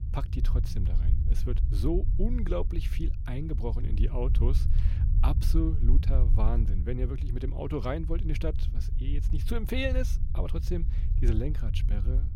Packt die trotzdem da rein. Es wird so unglaublich viel eingebrochen in die Autos. Absoluter Wahnsinn. Wenn ihr wirklich mit dem Auto rein wollt in die Stadt, was eh jetzt nicht zu empfehlen ist, aber trotzdem diese Lenkradsperre,